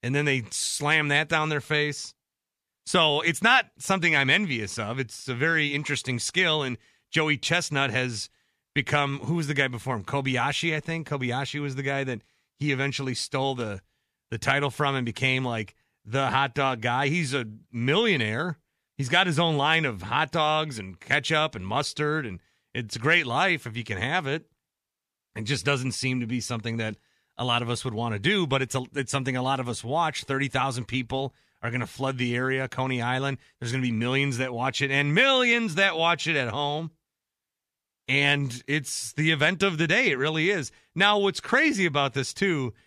And then they slam that down their face. So it's not something I'm envious of. It's a very interesting skill, and Joey Chestnut has become. Who was the guy before him? Kobayashi, I think. Kobayashi was the guy that he eventually stole the the title from and became like the hot dog guy. He's a millionaire. He's got his own line of hot dogs and ketchup and mustard, and it's a great life if you can have it. It just doesn't seem to be something that a lot of us would want to do. But it's a, it's something a lot of us watch. Thirty thousand people. Are going to flood the area, Coney Island. There's going to be millions that watch it and millions that watch it at home. And it's the event of the day. It really is. Now, what's crazy about this, too,